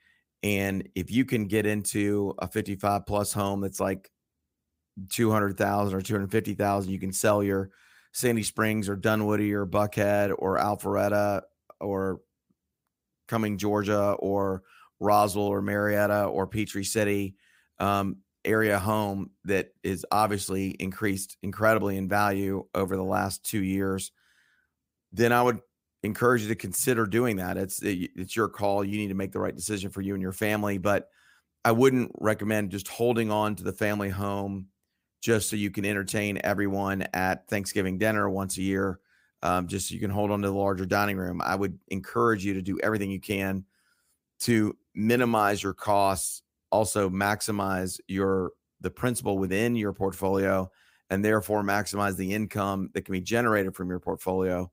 And if you can get into a 55 plus home, that's like 200,000 or 250,000, you can sell your Sandy Springs or Dunwoody or Buckhead or Alpharetta or coming Georgia or Roswell or Marietta or Petrie city, um, area home that is obviously increased incredibly in value over the last two years then i would encourage you to consider doing that it's it, it's your call you need to make the right decision for you and your family but i wouldn't recommend just holding on to the family home just so you can entertain everyone at thanksgiving dinner once a year um, just so you can hold on to the larger dining room i would encourage you to do everything you can to minimize your costs also maximize your the principal within your portfolio and therefore maximize the income that can be generated from your portfolio uh,